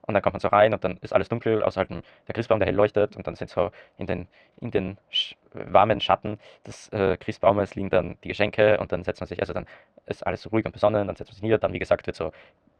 Und dann kommt man so rein und dann ist alles dunkel, außer halt der Christbaum, der hell leuchtet und dann sind so in den in den Sch- warmen Schatten des äh, Christbaumes liegen dann die Geschenke und dann setzt man sich also dann ist alles so ruhig und besonnen, dann setzt man sich nieder, dann wie gesagt wird so äh,